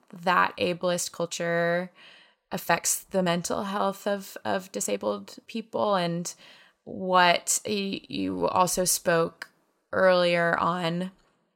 that ableist culture affects the mental health of of disabled people, and what you also spoke earlier on